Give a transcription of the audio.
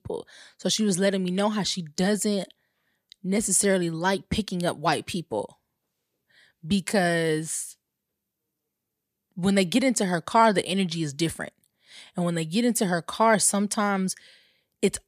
So, she was letting me know how she doesn't necessarily like picking up white people because when they get into her car, the energy is different. And when they get into her car, sometimes it's